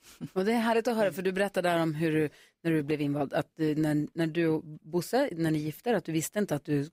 Och det är härligt att höra, för du berättade om hur du, när du blev invald, att du, när, när du och när ni gifter att du visste inte att du,